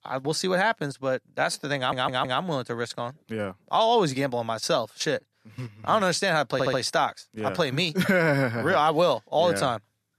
I we'll see what happens. But that's the thing I'm willing to risk on. Yeah, I'll always gamble on myself. Shit. I don't understand how to play stocks. Yeah. I play me. real. I will. All yeah. the time. You